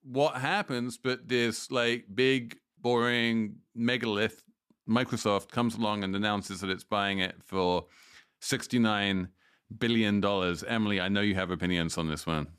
what happens but this like big boring megalith microsoft comes along and announces that it's buying it for 69 billion dollars. Emily, I know you have opinions on this one.